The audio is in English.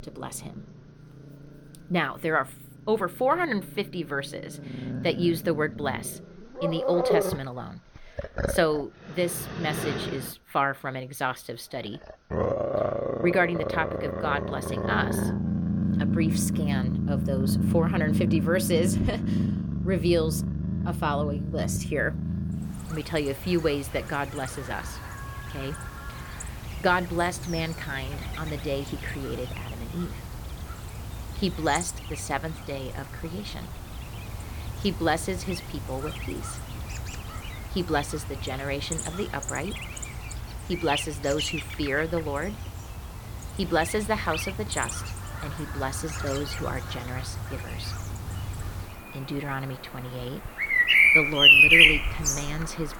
to bless him now there are f- over 450 verses that use the word bless in the old testament alone so this message is far from an exhaustive study regarding the topic of god blessing us a brief scan of those 450 verses reveals a following list here let me tell you a few ways that god blesses us okay God blessed mankind on the day he created Adam and Eve. He blessed the seventh day of creation. He blesses his people with peace. He blesses the generation of the upright. He blesses those who fear the Lord. He blesses the house of the just and he blesses those who are generous givers. In Deuteronomy 28, the Lord literally commands his